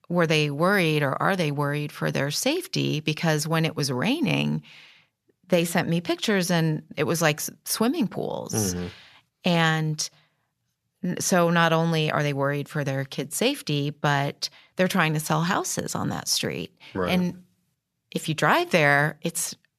were they worried, or are they worried for their safety, because when it was raining, they sent me pictures, and it was like swimming pools, mm-hmm. and. So not only are they worried for their kids' safety, but they're trying to sell houses on that street. Right. And if you drive there, it's